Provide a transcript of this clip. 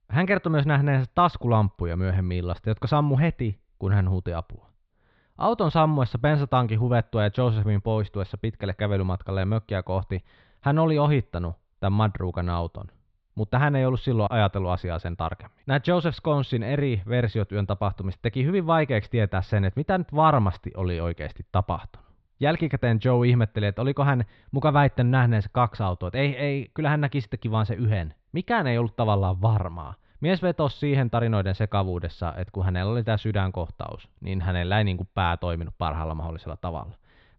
Hän kertoi myös nähneensä taskulamppuja myöhemmin illasta, jotka sammui heti, kun hän huuti apua. Auton sammuessa bensatankin huvettua ja Josephin poistuessa pitkälle kävelymatkalle ja mökkiä kohti, hän oli ohittanut tämän madruukan auton. Mutta hän ei ollut silloin ajatellut asiaa sen tarkemmin. Nämä Joseph Sconsin eri versiot yön tapahtumista teki hyvin vaikeaksi tietää sen, että mitä nyt varmasti oli oikeasti tapahtunut jälkikäteen Joe ihmetteli, että oliko hän muka väittänyt nähneensä kaksi autoa. Että ei, ei, kyllä hän näki sittenkin vaan se yhden. Mikään ei ollut tavallaan varmaa. Mies vetosi siihen tarinoiden sekavuudessa, että kun hänellä oli tämä sydänkohtaus, niin hänellä ei niin kuin pää toiminut parhaalla mahdollisella tavalla.